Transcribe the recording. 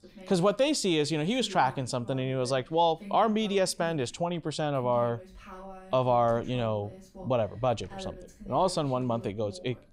because what they see is, you know, he was tracking something, and he was like, "Well, our media spend is 20% of our, of our, you know, whatever budget or something." And all of a sudden, one month it goes, it,